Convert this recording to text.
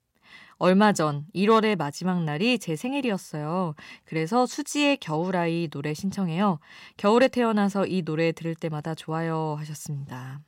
얼마 전, 1월의 마지막 날이 제 생일이었어요. 그래서 수지의 겨울아이 노래 신청해요. 겨울에 태어나서 이 노래 들을 때마다 좋아요 하셨습니다.